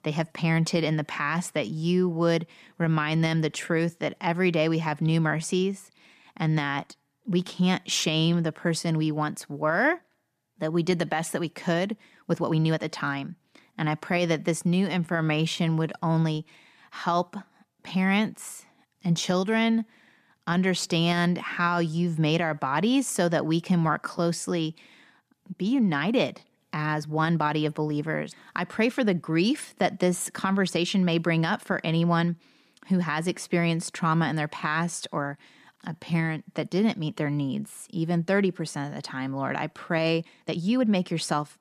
they have parented in the past that you would remind them the truth that every day we have new mercies and that we can't shame the person we once were that we did the best that we could with what we knew at the time and i pray that this new information would only help parents and children Understand how you've made our bodies so that we can work closely, be united as one body of believers. I pray for the grief that this conversation may bring up for anyone who has experienced trauma in their past or a parent that didn't meet their needs, even 30% of the time, Lord. I pray that you would make yourself